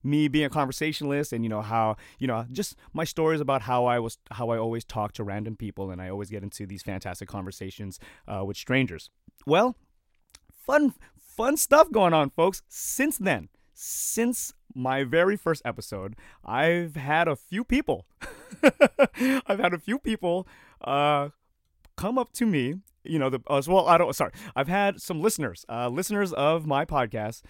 me being a conversationalist and you know how you know just my stories about how I was, how I always talk to random people, and I always get into these fantastic conversations uh, with strangers. Well, fun, fun stuff going on, folks. Since then, since my very first episode, I've had a few people. I've had a few people. Uh, come up to me you know as uh, well i don't sorry i've had some listeners uh, listeners of my podcast